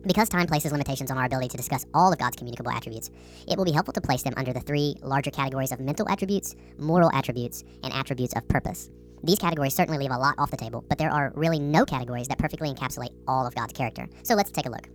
Because time places limitations on our ability to discuss all of God's communicable attributes, it will be helpful to place them under the three larger categories of mental attributes, moral attributes, and attributes of purpose. These categories certainly leave a lot off the table, but there are really no categories that perfectly encapsulate all of God's character. So let's take a look.